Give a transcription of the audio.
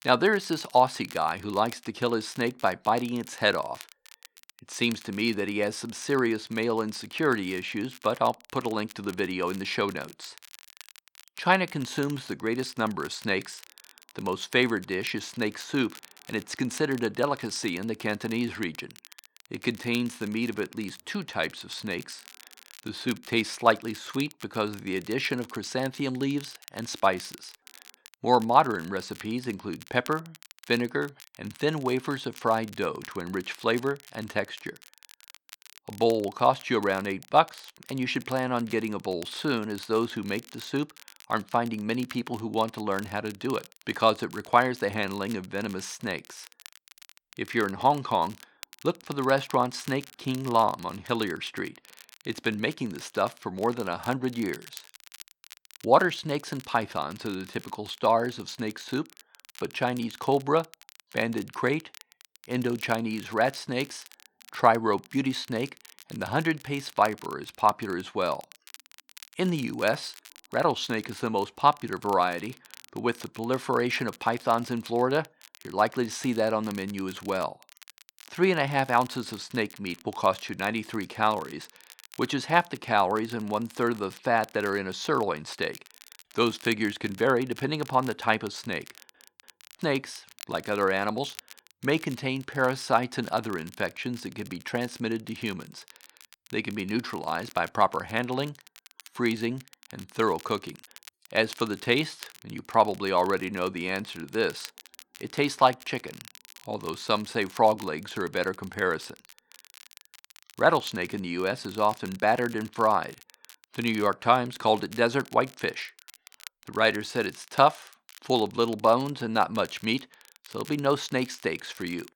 Now there is this Aussie guy who likes to kill his snake by biting its head off. It seems to me that he has some serious male insecurity issues. But I'll put a link to the video in the show notes. China consumes the greatest number of snakes. The most favored dish is snake soup, and it's considered a delicacy in the Cantonese region. It contains the meat of at least two types of snakes. The soup tastes slightly sweet because of the addition of chrysanthemum leaves and spices. More modern recipes include pepper, vinegar, and thin wafers of fried dough to enrich flavor and texture. A bowl will cost you around eight bucks, and you should plan on getting a bowl soon, as those who make the soup aren't finding many people who want to learn how to do it, because it requires the handling of venomous snakes. If you're in Hong Kong, look for the restaurant Snake King Lam on Hillier Street; it's been making the stuff for more than a hundred years. Water snakes and pythons are the typical stars of snake soup, but Chinese cobra, banded crate, Indochinese rat snakes, tri rope beauty snake, and the hundred pace viper is popular as well. In the U.S., rattlesnake is the most popular variety, but with the proliferation of pythons in Florida, you're likely to see that on the menu as well. Three and a half ounces of snake meat will cost you 93 calories. Which is half the calories and one third of the fat that are in a sirloin steak. Those figures can vary depending upon the type of snake. Snakes, like other animals, may contain parasites and other infections that can be transmitted to humans. They can be neutralized by proper handling, freezing, and thorough cooking. As for the taste, and you probably already know the answer to this, it tastes like chicken, although some say frog legs are a better comparison. Rattlesnake in the U.S. is often battered and fried. The New York Times called it desert whitefish. The writer said it's tough, full of little bones, and not much meat, so there'll be no snake steaks for you.